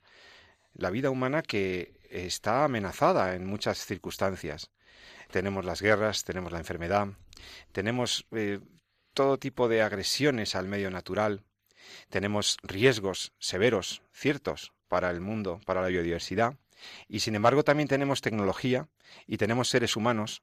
La vida humana que está amenazada en muchas circunstancias. Tenemos las guerras, tenemos la enfermedad, tenemos eh, todo tipo de agresiones al medio natural, tenemos riesgos severos, ciertos, para el mundo, para la biodiversidad, y sin embargo también tenemos tecnología, y tenemos seres humanos,